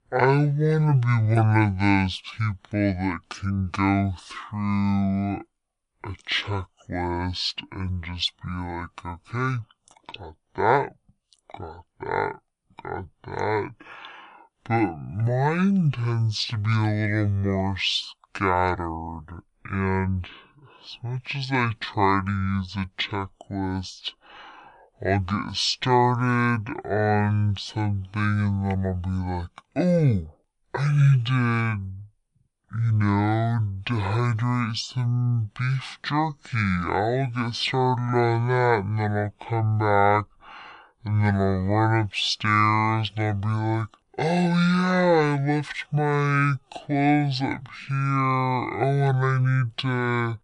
I want to be one of those people that can go through a checklist and just be like, okay, got that, got that, got that. But mine tends to be a little more scattered. And as much as I try to use a checklist, I'll get started on something and then I'll be like, oh, I need to, you know, dehydrate some beef jerky. I'll get started on that. And then I'll come back and then I'll run upstairs and I'll be like, oh, yeah, I left my clothes up here. Oh, and I need to